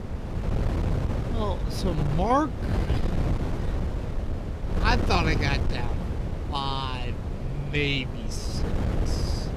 Well, so Mark. I thought I got down five, maybe six.